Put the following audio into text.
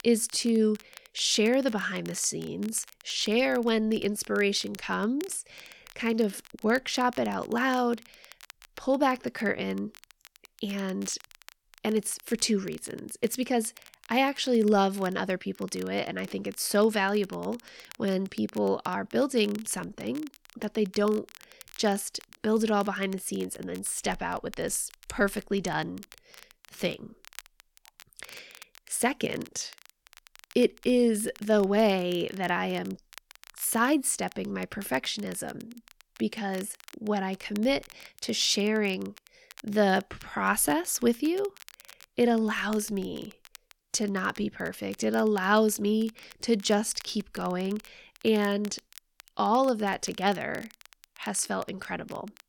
is to share the behind the scenes, share when the inspiration comes, kind of workshop it out loud, pull back the curtain and and it's for two reasons. It's because I actually love when other people do it and I think it's so valuable when people are building something that they don't just Build it all behind the scenes and then step out with this perfectly done thing. Second, it is the way that I am sidestepping my perfectionism because when I commit to sharing the process with you, it allows me to not be perfect. It allows me to just keep going. And all of that together has felt incredible